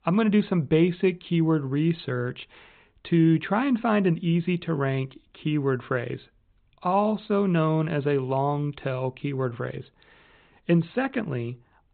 I'm going to do some basic keyword research to try and find an easy to rank keyword phrase, also known as a long tail keyword phrase. And secondly,